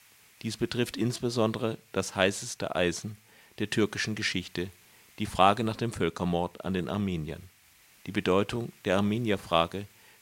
Dies betrifft insbesondere das heißeste Eisen der türkischen Geschichte, die Frage nach dem Völkermord an den Armeniern. Die Bedeutung der Armenierfrage